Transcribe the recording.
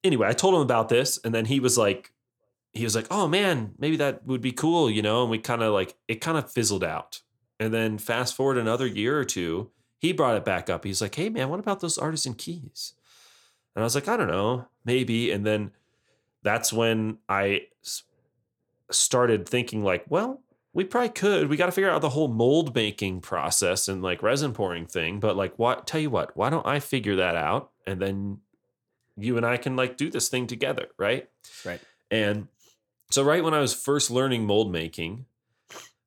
anyway i told him about this and then he was like he was like oh man maybe that would be cool you know and we kind of like it kind of fizzled out and then fast forward another year or two he brought it back up he's like hey man what about those artisan keys and i was like i don't know maybe and then that's when i sp- Started thinking, like, well, we probably could. We got to figure out the whole mold making process and like resin pouring thing. But, like, what tell you what? Why don't I figure that out? And then you and I can like do this thing together. Right. Right. And so, right when I was first learning mold making,